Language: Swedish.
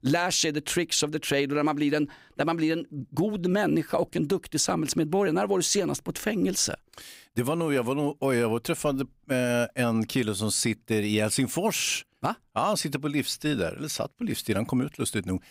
lär sig the tricks of the trade och där man, blir en, där man blir en god människa och en duktig samhällsmedborgare. När var du senast på ett fängelse? Det var nog, jag var nog, jag var, träffade eh, en kille som sitter i Helsingfors. Va? Ja, han sitter på livstid där, eller satt på livstid, han kom ut lustigt nog.